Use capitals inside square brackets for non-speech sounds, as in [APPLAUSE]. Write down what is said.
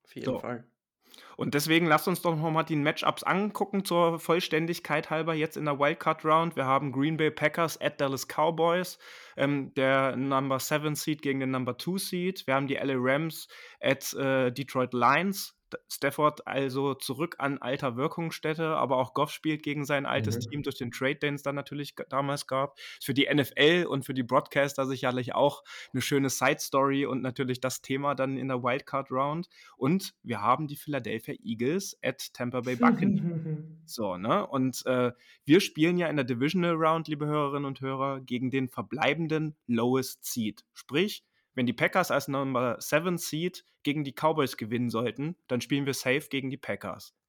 jeden so. Fall. Und deswegen lasst uns doch mal die Matchups angucken zur Vollständigkeit halber jetzt in der wildcard Round. Wir haben Green Bay Packers at Dallas Cowboys, ähm, der Number seven Seed gegen den Number Two Seed. Wir haben die LA Rams at äh, Detroit Lions. Stafford also zurück an alter Wirkungsstätte, aber auch Goff spielt gegen sein altes mhm. Team durch den Trade, den es dann natürlich g- damals gab. Ist für die NFL und für die Broadcaster sicherlich auch eine schöne Side-Story und natürlich das Thema dann in der Wildcard-Round. Und wir haben die Philadelphia Eagles at Tampa Bay Buccaneers. [LAUGHS] so, ne? Und äh, wir spielen ja in der Divisional-Round, liebe Hörerinnen und Hörer, gegen den verbleibenden lowest seed. Sprich, wenn die Packers als Number Seven Seed gegen die Cowboys gewinnen sollten, dann spielen wir safe gegen die Packers.